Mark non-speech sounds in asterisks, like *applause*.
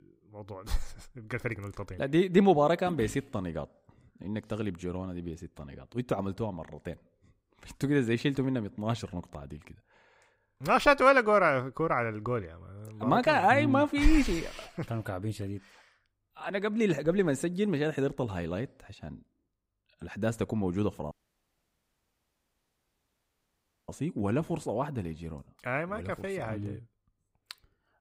يبقى الفريق نقطتين لا دي دي مباراه كان بست نقاط انك تغلب جيرونا دي بست نقاط وانتوا عملتوها مرتين انتوا كده زي شلتوا منهم 12 نقطه عديل كده ما شات ولا كوره كوره على الجول يا ما. ما كان اي ما في شيء كانوا *applause* كعبين شديد انا قبل قبل ما نسجل مشان حضرت الهايلايت عشان الاحداث تكون موجوده في راسي ولا فرصه واحده لجيرونا اي ما كفي حاجه